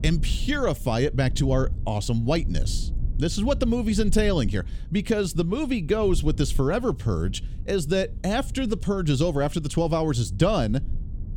and purify it back to our awesome whiteness. This is what the movie's entailing here. Because the movie goes with this forever purge is that after the purge is over, after the 12 hours is done,